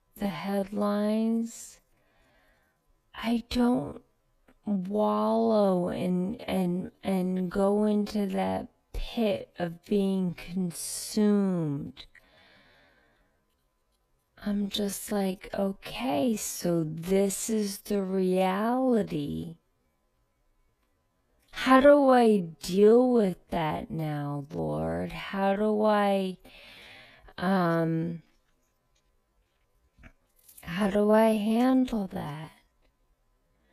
the headlines. I don't wallow and and and in go into that pit of being consumed. I'm just like, okay, so this is the reality. How do I deal with that now, Lord? How do I, um, how do I handle that?